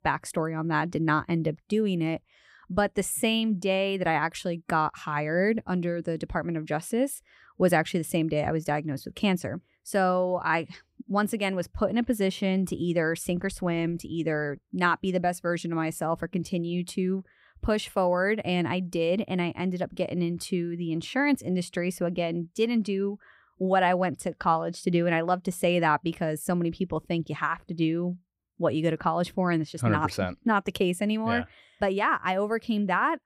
backstory on that. Did not end up doing it. But the same day that I actually got hired under the Department of Justice was actually the same day I was diagnosed with cancer. So I once again was put in a position to either sink or swim, to either not be the best version of myself or continue to push forward and I did and I ended up getting into the insurance industry. So again, didn't do what I went to college to do. And I love to say that because so many people think you have to do what you go to college for. And it's just 100%. not not the case anymore. Yeah. But yeah, I overcame that.